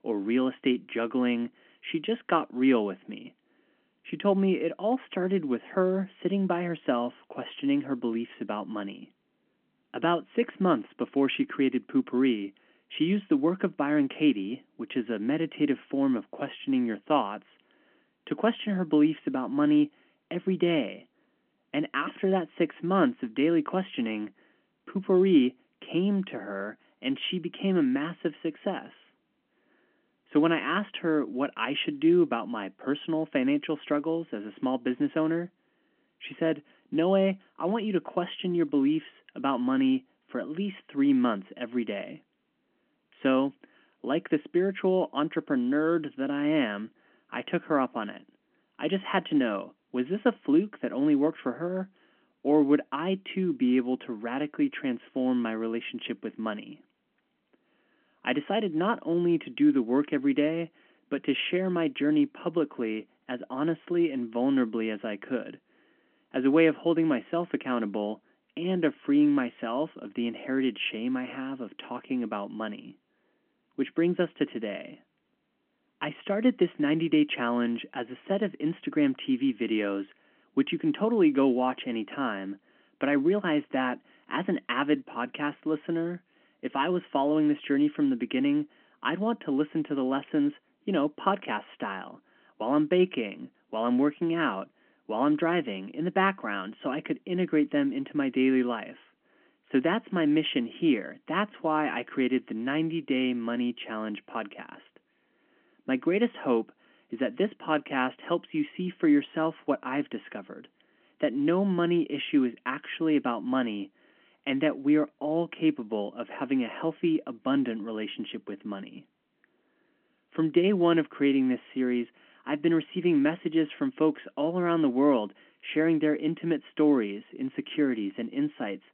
or real estate juggling, she just got real with me. She told me it all started with her sitting by herself, questioning her beliefs about money. About six months before she created Poo she used the work of Byron Katie, which is a meditative form of questioning your thoughts, to question her beliefs about money every day. And after that six months of daily questioning, Poo came to her, and she became a massive success. So when I asked her what I should do about my personal financial struggles as a small business owner. She said, Noe, I want you to question your beliefs about money for at least three months every day. So, like the spiritual entrepreneur that I am, I took her up on it. I just had to know, was this a fluke that only worked for her, or would I too be able to radically transform my relationship with money? I decided not only to do the work every day, but to share my journey publicly as honestly and vulnerably as I could. As a way of holding myself accountable and of freeing myself of the inherited shame I have of talking about money. Which brings us to today. I started this 90 day challenge as a set of Instagram TV videos, which you can totally go watch anytime, but I realized that as an avid podcast listener, if I was following this journey from the beginning, I'd want to listen to the lessons, you know, podcast style, while I'm baking, while I'm working out. While I'm driving in the background, so I could integrate them into my daily life. So that's my mission here. That's why I created the 90 Day Money Challenge podcast. My greatest hope is that this podcast helps you see for yourself what I've discovered that no money issue is actually about money, and that we are all capable of having a healthy, abundant relationship with money. From day one of creating this series, I've been receiving messages from folks all around the world sharing their intimate stories, insecurities, and insights